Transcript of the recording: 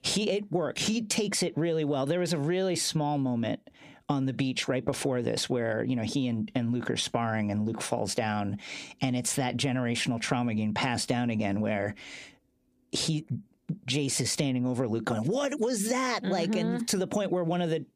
he it worked. He takes it really well. There was a really small moment on the beach right before this where you know he and, and Luke are sparring and Luke falls down, and it's that generational trauma again, passed down again, where he Jace is standing over Luke going, "What was that mm-hmm. like?" And to the point where one of the